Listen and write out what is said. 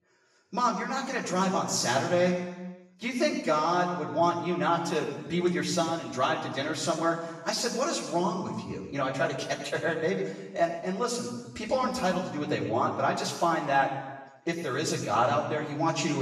Mom, you're not going to drive on Saturday. Do you think God would want you not to be with your son and drive to dinner somewhere? I said, what is wrong with you? You know, I try to catch her and maybe, and, and listen, people are entitled to do what they want, but I just find that if there is a God out there, he wants you to